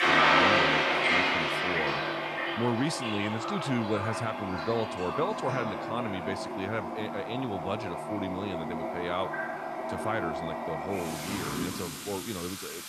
and runway in 2024. More recently, and it's due to what has happened with Bellator. Bellator had an economy, basically, had an annual budget of 40 million that they would pay out to fighters in like the whole year. I mean that's a or you know there was a